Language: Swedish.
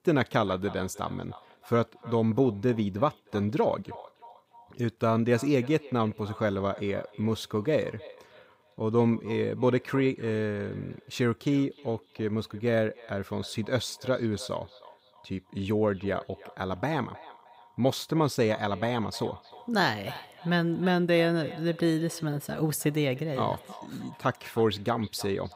kallade den stammen. För att de bodde vid vattendrag. Utan deras eget namn på sig själva är muskogaer. Och de är både kri, eh, Cherokee och Muscogee är från sydöstra USA. Typ Georgia och Alabama. Måste man säga Alabama så? Nej, men, men det, är, det blir som liksom en sån här OCD-grej. Ja, att... Tack för Gump, säger jag.